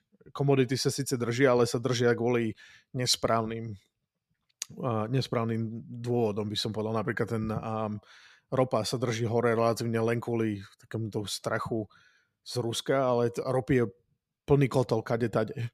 komodity sa síce držia, ale sa držia kvôli nesprávnym, nesprávnym, dôvodom, by som povedal. Napríklad ten á, ropa sa drží hore relatívne len kvôli strachu z Ruska, ale ropy je plný kotol, kade